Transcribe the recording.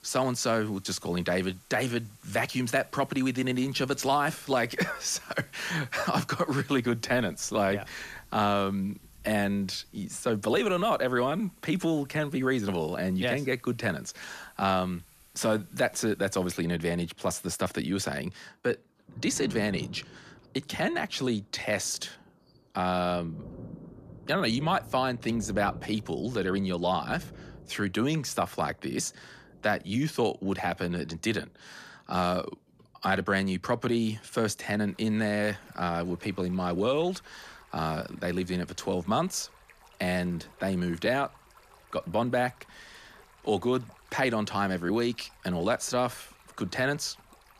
so and so we'll just calling David. David vacuums that property within an inch of its life, like so i've got really good tenants like yeah. um, and so believe it or not, everyone, people can be reasonable and you yes. can get good tenants um, so that's a, that's obviously an advantage plus the stuff that you were saying, but disadvantage it can actually test. Um, I don't know. You might find things about people that are in your life through doing stuff like this that you thought would happen and didn't. Uh, I had a brand new property, first tenant in there uh, were people in my world. Uh, they lived in it for twelve months and they moved out, got the bond back, all good, paid on time every week and all that stuff. Good tenants.